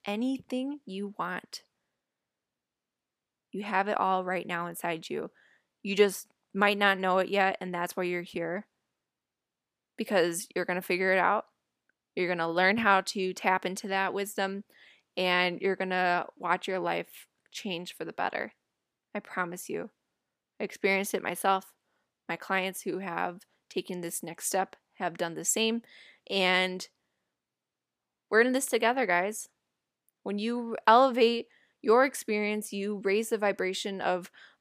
anything you want. You have it all right now inside you. You just might not know it yet, and that's why you're here. Because you're going to figure it out. You're going to learn how to tap into that wisdom, and you're going to watch your life change for the better. I promise you. I experienced it myself. My clients who have taken this next step have done the same. And we're in this together, guys. When you elevate, your experience, you raise the vibration of